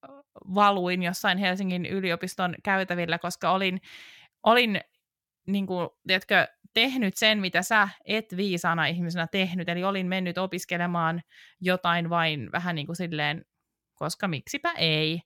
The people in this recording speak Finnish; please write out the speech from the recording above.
valuin jossain Helsingin yliopiston käytävillä, koska olin, olin niinku, teetkö, tehnyt sen, mitä sä et viisana ihmisenä tehnyt. Eli olin mennyt opiskelemaan jotain vain vähän niin kuin silleen, koska miksipä ei.